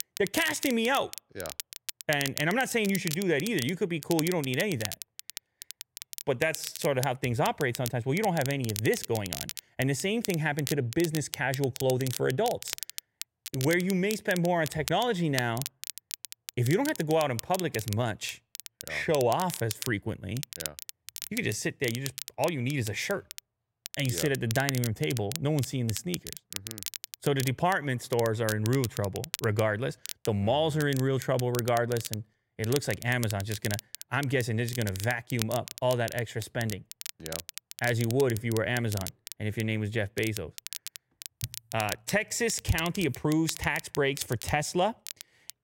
They're casting me out." Yeah. And and I'm not saying you should do that either. You could be cool. You don't need any of that. But that's sort of how things operate sometimes. Well, you don't have any of this going on, and the same thing happened to the business casual clothing for adults, where you may spend more on technology now. If you don't have to go out in public as much, yeah. show off as frequently, yeah. you could just sit there. You just all you need is a shirt, and you yeah. sit at the dining room table. No one's seeing the sneakers. Mm-hmm. So the department stores are in real trouble, regardless. The malls are in real trouble, regardless, and it looks like Amazon's just gonna. I'm guessing this is going to vacuum up all that extra spending, yeah. As you would if you were Amazon and if your name was Jeff Bezos. Uh, Texas county approves tax breaks for Tesla